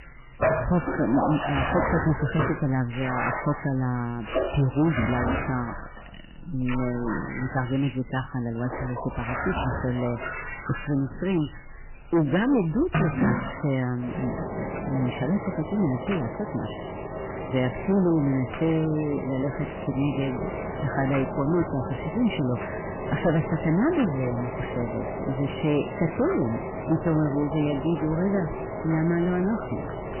החוק שאת מתייחסת אליו זה החוק על הפירוד, אולי אפשר... לתרגם את זה ככה ללוואי שלו סיפרטיסם של 2020, הוא גם עדות לכך שהממשל הצרפתי מנסה לעשות משהו, ואפילו הוא מנסה ללכת כנגד אחד העקרונות החשובים שלו. עכשיו, הסכנה בזה, אני חושבת, זה שקתולים יתעוררו ויגידו, רגע, למה לא אנחנו?